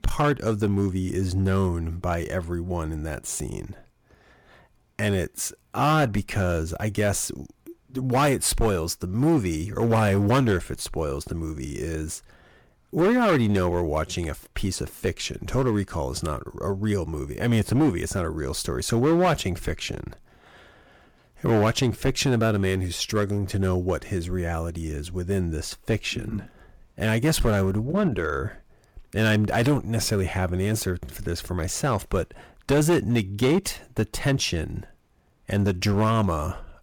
part of the movie is known by everyone in that scene. And it's odd because I guess why it spoils the movie, or why I wonder if it spoils the movie, is we already know we're watching a piece of fiction. Total Recall is not a real movie. I mean, it's a movie, it's not a real story. So we're watching fiction. And we're watching fiction about a man who's struggling to know what his reality is within this fiction, and I guess what I would wonder, and I I don't necessarily have an answer for this for myself, but does it negate the tension and the drama